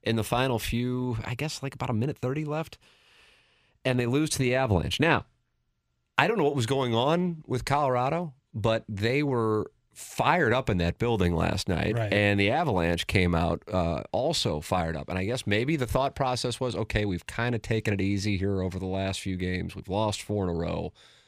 in the final few, I guess, like about a minute 30 left. And they lose to the Avalanche. Now, I don't know what was going on with Colorado, but they were fired up in that building last night. Right. And the Avalanche came out uh, also fired up. And I guess maybe the thought process was okay, we've kind of taken it easy here over the last few games. We've lost four in a row.